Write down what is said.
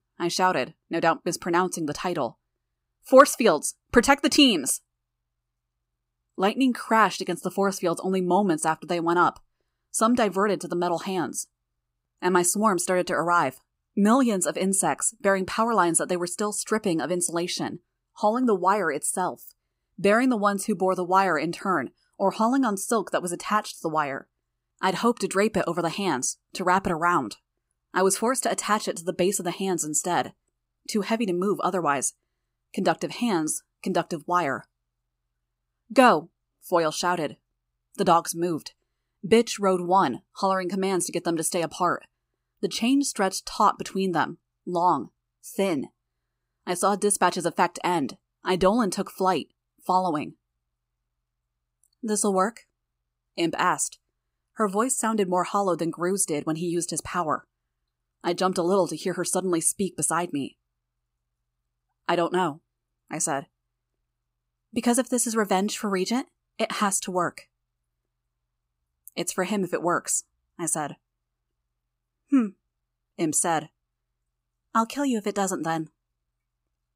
I shouted, no doubt mispronouncing the title. Force fields, protect the teams! Lightning crashed against the force fields only moments after they went up, some diverted to the metal hands. And my swarm started to arrive. Millions of insects, bearing power lines that they were still stripping of insulation, hauling the wire itself, bearing the ones who bore the wire in turn, or hauling on silk that was attached to the wire. I'd hoped to drape it over the hands, to wrap it around. I was forced to attach it to the base of the hands instead. Too heavy to move otherwise. Conductive hands, conductive wire. Go, Foyle shouted. The dogs moved. Bitch rode one, hollering commands to get them to stay apart. The chain stretched taut between them, long, thin. I saw dispatch's effect end. Idolan took flight, following. This'll work? Imp asked. Her voice sounded more hollow than Gru's did when he used his power. I jumped a little to hear her suddenly speak beside me. I don't know, I said. Because if this is revenge for Regent, it has to work. It's for him if it works, I said. Hm, Im said. I'll kill you if it doesn't then.